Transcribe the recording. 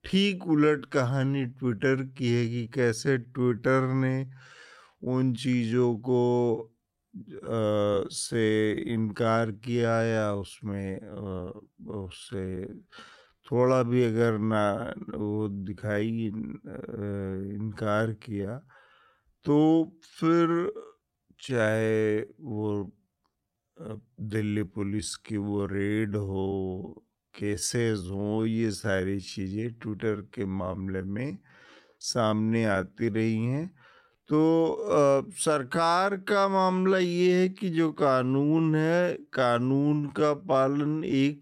उलट कहानी ट्विटर की है कि कैसे ट्विटर ने उन चीज़ों को आ, से इनकार किया या उसमें उससे थोड़ा भी अगर ना वो दिखाई इनकार इं, किया तो फिर चाहे वो दिल्ली पुलिस की वो रेड हो केसेस हो ये सारी चीज़ें ट्विटर के मामले में सामने आती रही हैं तो आ, सरकार का मामला ये है कि जो कानून है कानून का पालन एक